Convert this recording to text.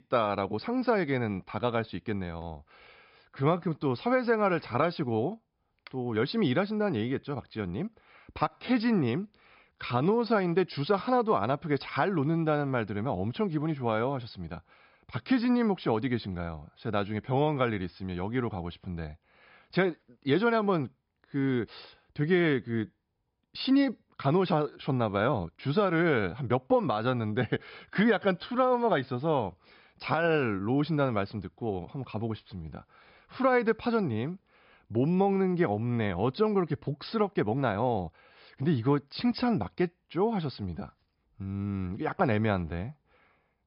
상사에게는 다가갈 수 있겠네요. 그만큼 또 사회생활을 잘하시고 또 열심히 일하신다는 얘기겠죠, 박지현 님. 박혜진 님, 간호사인데 주사 하나도 안 아프게 잘 놓는다는 말 들으면 엄청 기분이 좋아요 하셨습니다. 박혜진 님 혹시 어디 계신가요? 제가 나중에 병원 갈일 있으면 여기로 가고 싶은데. 제가 예전에 한번 그 되게 그 신입 간호사셨나 봐요. 주사를 한몇번 맞았는데 그 약간 트라우마가 있어서 잘 놓으신다는 말씀 듣고 한번 가보고 싶습니다. 후라이드파전님 못 먹는 게 없네. 어쩜 그렇게 복스럽게 먹나요? 근데 이거 칭찬 맞겠죠? 하셨습니다. 음, 약간 애매한데.